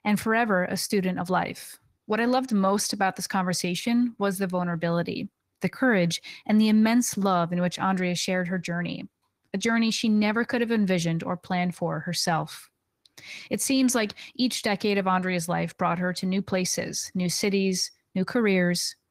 and forever a student of life. What I loved most about this conversation was the vulnerability, the courage, and the immense love in which Andrea shared her journey, a journey she never could have envisioned or planned for herself. It seems like each decade of Andrea's life brought her to new places, new cities, new careers,